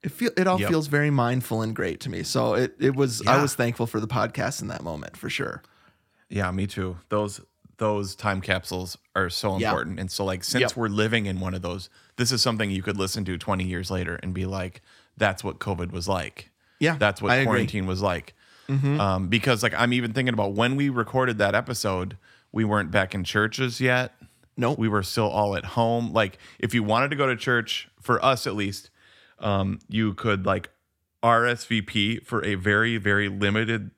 it feel it all yep. feels very mindful and great to me so it it was yeah. i was thankful for the podcast in that moment for sure yeah me too those those time capsules are so important, yep. and so like since yep. we're living in one of those, this is something you could listen to 20 years later and be like, "That's what COVID was like. Yeah, that's what I quarantine agree. was like." Mm-hmm. Um, because like I'm even thinking about when we recorded that episode, we weren't back in churches yet. No, nope. we were still all at home. Like if you wanted to go to church for us, at least um, you could like RSVP for a very very limited